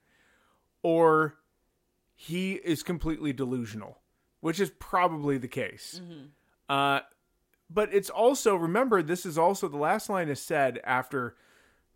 or he is completely delusional which is probably the case mm-hmm. uh, but it's also remember this is also the last line is said after